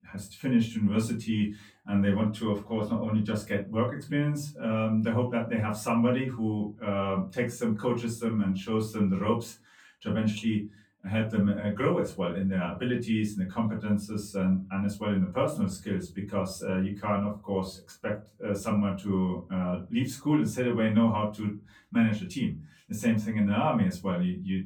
has finished university, and they want to, of course, not only just get work experience. Um, they hope that they have somebody who uh, takes them, coaches them, and shows them the ropes to eventually help them uh, grow as well in their abilities and the competences and, and as well in the personal skills because uh, you can't of course expect uh, someone to uh, leave school and say away you know how to manage a team the same thing in the army as well you, you